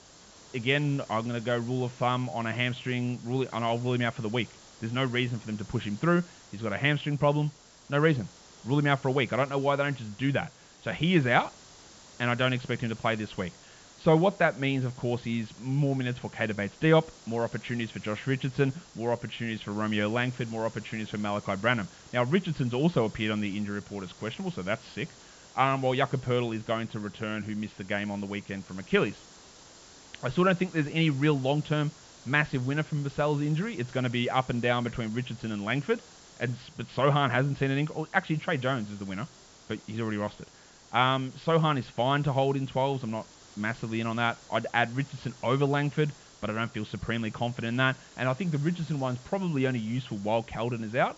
Again, I'm going to go rule of thumb on a hamstring, rule and I'll rule him out for the week. There's no reason for them to push him through. He's got a hamstring problem. No reason. Rule him out for a week. I don't know why they don't just do that. So he is out, and I don't expect him to play this week. So what that means, of course, is more minutes for kate Bates-Diop, more opportunities for Josh Richardson, more opportunities for Romeo Langford, more opportunities for Malachi Branham. Now Richardson's also appeared on the injury report as questionable, so that's sick. Um, While well, Yucca Purtle is going to return, who missed the game on the weekend from Achilles. I still don't think there's any real long-term massive winner from Vassell's injury. It's going to be up and down between Richardson and Langford, and but Sohan hasn't seen an ink. Actually, Trey Jones is the winner, but he's already rostered. Um, Sohan is fine to hold in twelves. I'm not. Massively in on that. I'd add Richardson over Langford, but I don't feel supremely confident in that. And I think the Richardson one's probably only useful while Calden is out.